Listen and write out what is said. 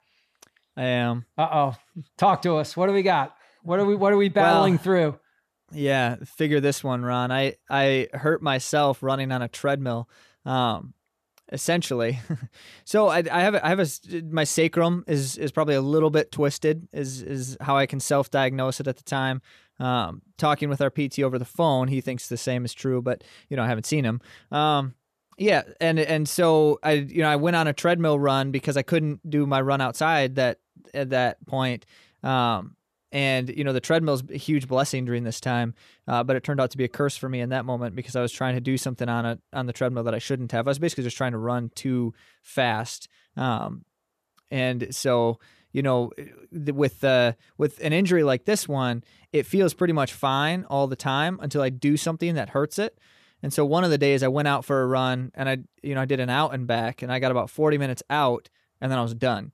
i am uh-oh talk to us what do we got what are we what are we battling well, through yeah figure this one ron i i hurt myself running on a treadmill um essentially. so I, I have, a, I have a, my sacrum is, is probably a little bit twisted is, is how I can self-diagnose it at the time. Um, talking with our PT over the phone, he thinks the same is true, but you know, I haven't seen him. Um, yeah. And, and so I, you know, I went on a treadmill run because I couldn't do my run outside that at that point. Um, and you know the treadmill's a huge blessing during this time, uh, but it turned out to be a curse for me in that moment because I was trying to do something on it on the treadmill that I shouldn't have. I was basically just trying to run too fast. Um, and so you know, the, with uh, with an injury like this one, it feels pretty much fine all the time until I do something that hurts it. And so one of the days I went out for a run, and I you know I did an out and back, and I got about forty minutes out, and then I was done.